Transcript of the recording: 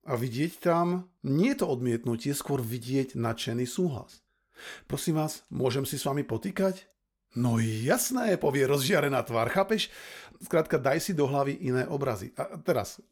A vidieť tam nie to odmietnutie, skôr vidieť nadšený súhlas. Prosím vás, môžem si s vami potýkať? No jasné, povie rozžiarená tvár, chápeš? Zkrátka, daj si do hlavy iné obrazy. A teraz,